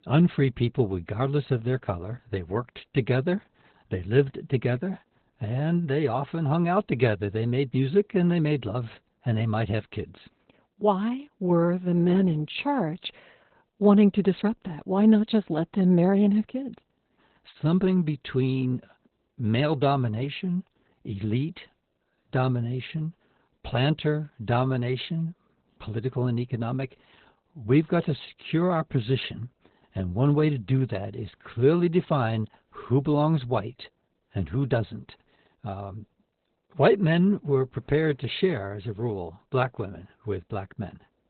unfree people regardless of their color, they worked together, they lived together, and they often hung out together. They made music and they made love, and they might have kids. Why were the men in charge wanting to disrupt that? Why not just let them marry and have kids? Something between male domination, elite domination, planter domination, political and economic. We've got to secure our position. And one way to do that is clearly define who belongs white and who doesn't. Um, White men were prepared to share, as a rule, black women with black men.